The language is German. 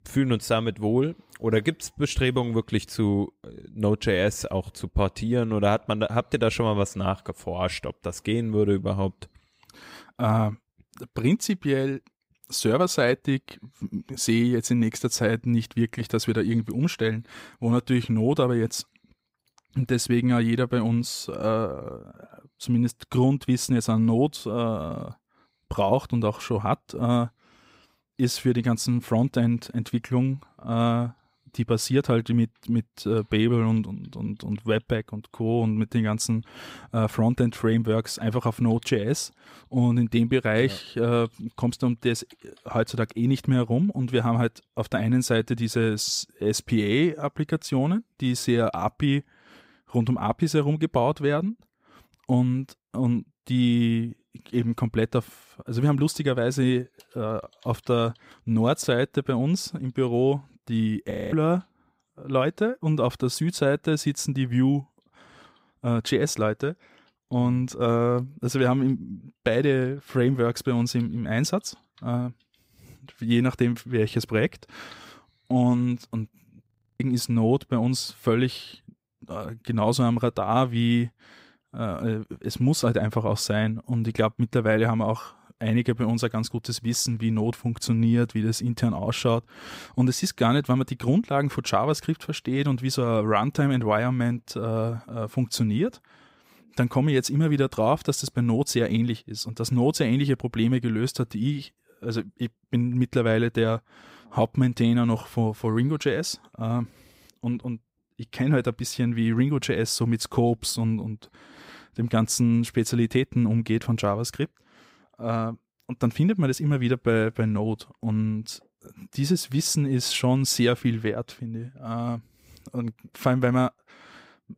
fühlen uns damit wohl? Oder gibt es Bestrebungen wirklich zu Node.js auch zu portieren? Oder hat man, habt ihr da schon mal was nachgeforscht, ob das gehen würde überhaupt? Äh, prinzipiell serverseitig sehe ich jetzt in nächster Zeit nicht wirklich, dass wir da irgendwie umstellen. Wo natürlich Not, aber jetzt. Und deswegen auch jeder bei uns äh, zumindest Grundwissen jetzt an Node braucht und auch schon hat, äh, ist für die ganzen frontend Entwicklung, äh, die basiert halt mit, mit Babel und, und, und, und Webpack und Co. und mit den ganzen äh, Frontend-Frameworks einfach auf Node.js. Und in dem Bereich ja. äh, kommst du um das heutzutage eh nicht mehr herum. Und wir haben halt auf der einen Seite diese SPA-Applikationen, die sehr Api Rund um Apis herum gebaut werden und, und die eben komplett auf, also wir haben lustigerweise äh, auf der Nordseite bei uns im Büro die Angular-Leute und auf der Südseite sitzen die Vue.js-Leute äh, und äh, also wir haben beide Frameworks bei uns im, im Einsatz, äh, je nachdem welches Projekt und, und deswegen ist Node bei uns völlig Genauso am Radar wie äh, es muss halt einfach auch sein, und ich glaube, mittlerweile haben auch einige bei uns ein ganz gutes Wissen, wie Node funktioniert, wie das intern ausschaut. Und es ist gar nicht, wenn man die Grundlagen von JavaScript versteht und wie so ein Runtime Environment äh, äh, funktioniert, dann komme ich jetzt immer wieder drauf, dass das bei Node sehr ähnlich ist und dass Node sehr ähnliche Probleme gelöst hat, die ich, also ich bin mittlerweile der Hauptmaintainer noch vor RingoJS äh, und, und ich kenne heute halt ein bisschen, wie RingoJS so mit Scopes und, und dem ganzen Spezialitäten umgeht von JavaScript. Und dann findet man das immer wieder bei, bei Node. Und dieses Wissen ist schon sehr viel wert, finde ich. Und vor allem, weil man